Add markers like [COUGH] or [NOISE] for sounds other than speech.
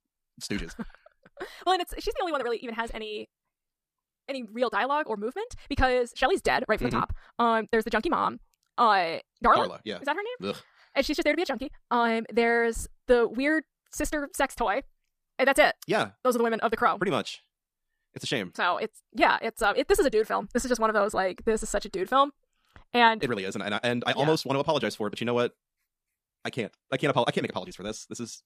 stooges. [LAUGHS] well, and it's she's the only one that really even has any any real dialogue or movement because Shelly's dead right from mm-hmm. the top. Um, there's the junkie mom, uh, Darla. Darla, yeah, is that her name? Ugh. And she's just there to be a junkie. Um, there's the weird sister sex toy. And that's it. Yeah. Those are the women of the crow. Pretty much. It's a shame. So, it's yeah, it's um it this is a dude film. This is just one of those like this is such a dude film. And It really is and and I and I yeah. almost want to apologize for it, but you know what? I can't. I can't apologize. I can't make apologies for this. This is